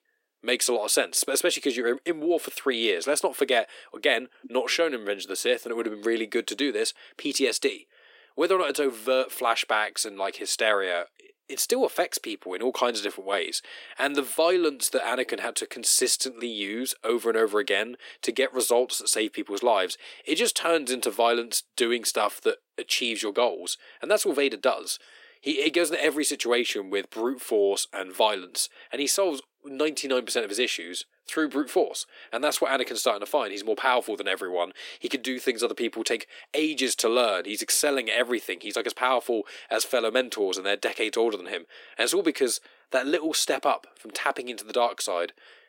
Makes a lot of sense, especially because you're in war for three years. Let's not forget, again, not shown in *Revenge of the Sith*, and it would have been really good to do this. PTSD, whether or not it's overt flashbacks and like hysteria, it still affects people in all kinds of different ways. And the violence that Anakin had to consistently use over and over again to get results that save people's lives, it just turns into violence doing stuff that achieves your goals. And that's what Vader does. He it goes into every situation with brute force and violence, and he solves. 99% of his issues through brute force. And that's what Anakin's starting to find. He's more powerful than everyone. He can do things other people take ages to learn. He's excelling at everything. He's like as powerful as fellow mentors, and they're decades older than him. And it's all because that little step up from tapping into the dark side.